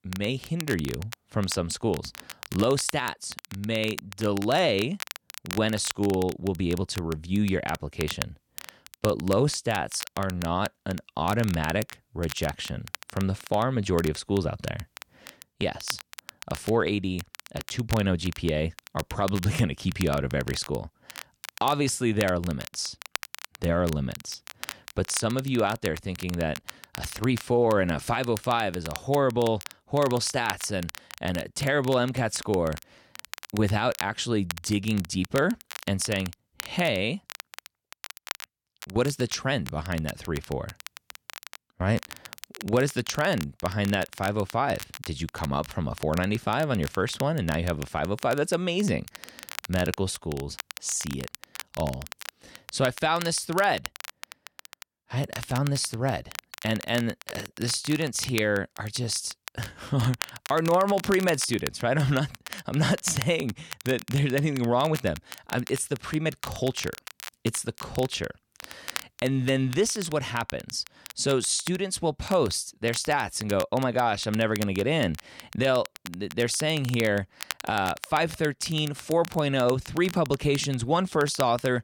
may hinder you from some schools. Low stats may delay when a school will be able to review your application, but low stats are not an automatic rejection. From the far majority of schools out there. Yes, a 480, a 2.0 GPA are probably gonna keep you out of every school. Obviously, there are limits. There are limits. But some of you out there thinking that a 3-4 and a 505 is a horrible, horrible stats and, and a terrible MCAT score without actually digging deeper and saying, Hey, what is the trend behind that 3.4? Right? What is the trend behind that 505? Did you come up from a 495 on your first one and now you have a 505? That's amazing. Medical schools see it all. So I found this thread. I found this thread and and the students here are just are normal pre-med students, right? I'm not I'm not saying that there's anything wrong with them. It's the pre-med culture. It's the culture. And then this is what happens. So students will post their stats and go, oh my gosh, I'm never gonna get in. They'll, they're saying here, uh, 513, 4.0, three publications, one first author,